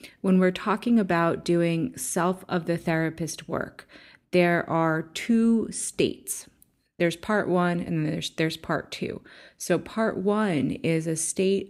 when we're talking about doing self of the therapist work there are two states there's part one and there's there's part two. So, part one is a state